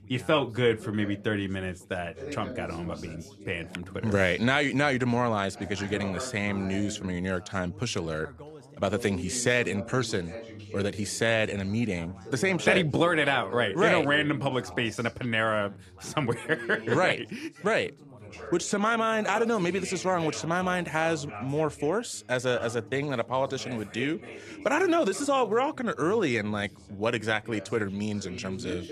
you felt good for maybe 30 minutes that Trump got on by being banned from Twitter. Right now, you, now you're demoralized because you're getting the same news from your New York Times push alert about the thing he said in person or that he said in a meeting. The same shit. That he blurted out right, right in a random public space in a Panera somewhere. right. Right. right. Which to my mind, I don't know, maybe this is wrong, which to my mind has more force as a, as a thing that a politician would do. But I don't know, this is all, we're all kind of early in like what exactly Twitter means in terms of